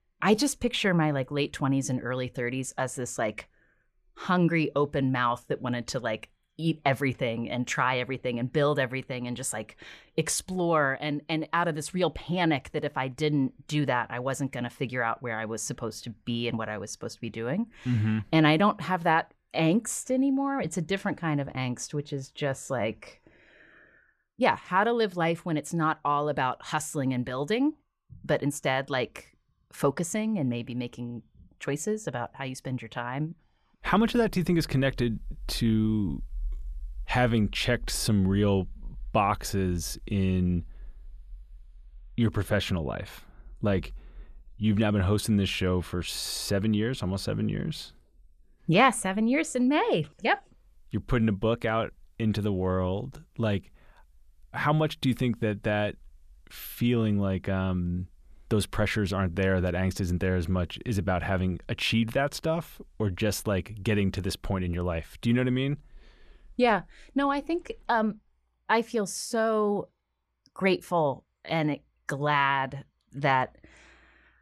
i just picture my like late 20s and early 30s as this like hungry open mouth that wanted to like eat everything and try everything and build everything and just like explore and and out of this real panic that if i didn't do that i wasn't going to figure out where i was supposed to be and what i was supposed to be doing mm-hmm. and i don't have that angst anymore it's a different kind of angst which is just like yeah, how to live life when it's not all about hustling and building, but instead, like, focusing and maybe making choices about how you spend your time. How much of that do you think is connected to having checked some real boxes in your professional life? Like, you've now been hosting this show for seven years, almost seven years. Yeah, seven years in May. Yep. You're putting a book out into the world. Like, how much do you think that that feeling like um, those pressures aren't there that angst isn't there as much is about having achieved that stuff or just like getting to this point in your life do you know what i mean yeah no i think um, i feel so grateful and glad that